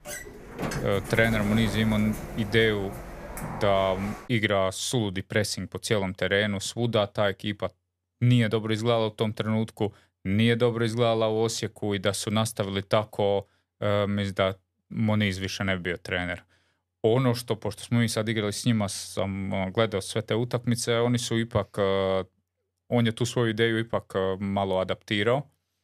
trener Moniz je imao ideju da igra sulu pressing po cijelom terenu svuda, ta ekipa nije dobro izgledala u tom trenutku, nije dobro izgledala u Osijeku i da su nastavili tako, mislim um, da više ne bio trener ono što, pošto smo mi sad igrali s njima, sam gledao sve te utakmice, oni su ipak, on je tu svoju ideju ipak malo adaptirao,